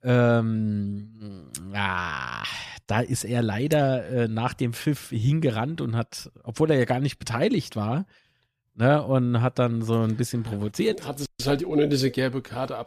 Ähm, ja, da ist er leider äh, nach dem Pfiff hingerannt und hat, obwohl er ja gar nicht beteiligt war, ne, und hat dann so ein bisschen provoziert. Hat es halt ohne diese gelbe Karte